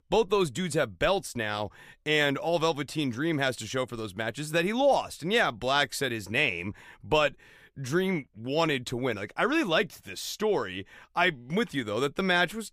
Both those dudes have belts now, and all Velveteen Dream has to show for those matches that he lost. And yeah, Black said his name, but Dream wanted to win. Like I really liked this story. I'm with you though that the match was